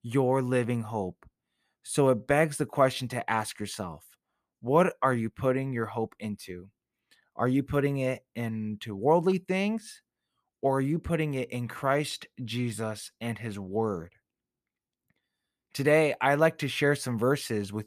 your living hope. So it begs the question to ask yourself what are you putting your hope into? Are you putting it into worldly things or are you putting it in Christ Jesus and his word? Today, I'd like to share some verses